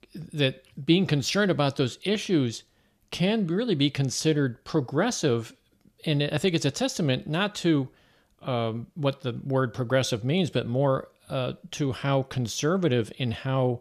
that being concerned about those issues can really be considered progressive. And I think it's a testament not to um, what the word progressive means, but more uh, to how conservative and how